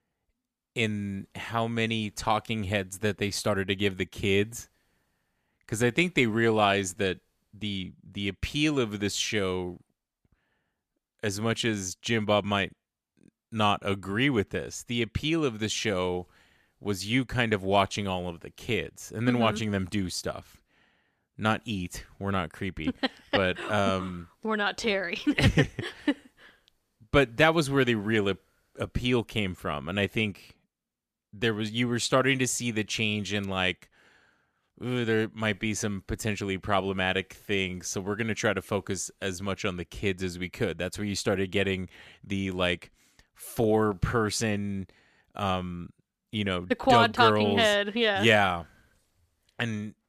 in how many talking heads that they started to give the kids. Because I think they realized that the, the appeal of this show, as much as Jim Bob might not agree with this, the appeal of the show was you kind of watching all of the kids and then mm-hmm. watching them do stuff. Not eat. We're not creepy, but um, we're not Terry. but that was where the real ap- appeal came from, and I think there was you were starting to see the change in like there might be some potentially problematic things. So we're gonna try to focus as much on the kids as we could. That's where you started getting the like four person, um you know, the quad talking girls. head, yeah, yeah. And,